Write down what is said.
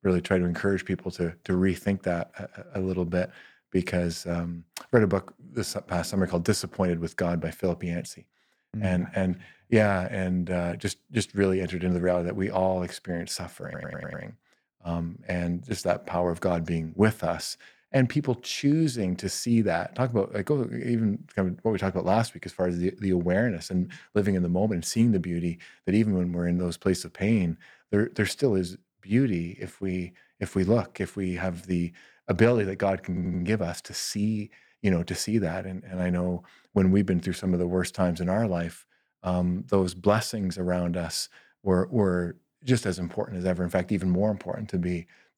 really try to encourage people to to rethink that a, a little bit. Because um, I read a book this past summer called "Disappointed with God" by Philip Yancey, mm-hmm. and and yeah, and uh, just just really entered into the reality that we all experience suffering, um, and just that power of God being with us, and people choosing to see that. Talk about like oh, even kind of what we talked about last week, as far as the, the awareness and living in the moment and seeing the beauty that even when we're in those places of pain, there there still is beauty if we. If we look, if we have the ability that God can give us to see, you know, to see that, and, and I know when we've been through some of the worst times in our life, um, those blessings around us were were just as important as ever. In fact, even more important to be